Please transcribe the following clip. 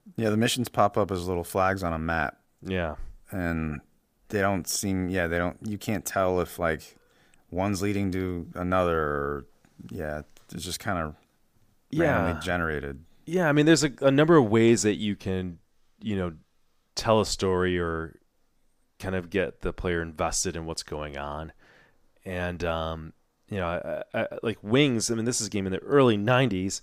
Yeah. The missions pop up as little flags on a map. Yeah. And they don't seem. Yeah. They don't. You can't tell if like one's leading to another. Or, yeah. It's just kind of. Yeah. randomly Generated. Yeah. I mean, there's a, a number of ways that you can you know tell a story or kind of get the player invested in what's going on and um you know I, I, I, like wings i mean this is a game in the early 90s there's